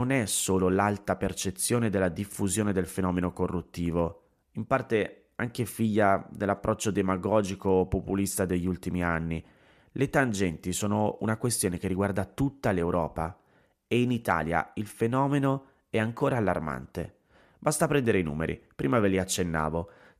è solo l'alta percezione della diffusione del fenomeno corruttivo, in parte anche figlia dell'approccio demagogico populista degli ultimi anni. Le tangenti sono una questione che riguarda tutta l'Europa e in Italia il fenomeno è ancora allarmante. Basta prendere i numeri, prima ve li accennavo.